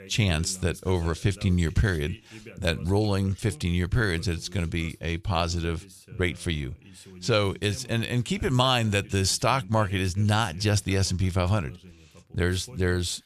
chance that over a 15-year period, that rolling 15-year periods, that it's going to be a positive rate for you so it's and, and keep in mind that the stock market is not just the s&p 500 there's there's